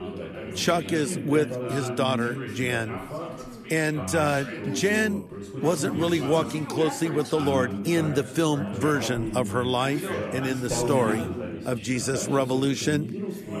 Chuck is with his daughter, Jan. And uh, Jan wasn't really walking closely with the Lord in the film version of her life and in the story of Jesus' revolution.